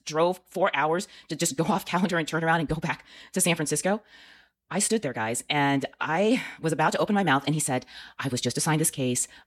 drove four hours to just go off calendar and turn around and go back to San Francisco. I stood there, guys, and I was about to open my mouth. And he said, I was just assigned this case.